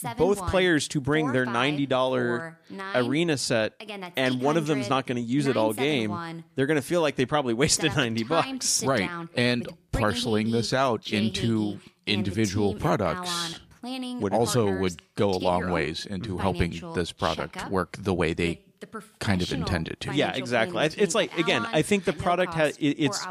both players to bring their ninety dollar arena set and one of them's not going to use it all game, they're going to feel like they probably wasted ninety bucks. Right, and parceling this out into individual products would also be? would go a long ways into mm-hmm. helping this product work the way they kind of intended to. Yeah, exactly. It's like again, I think the product has it's